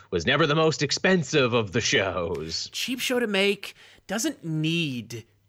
was never the most expensive of the shows. Cheap show to make doesn't need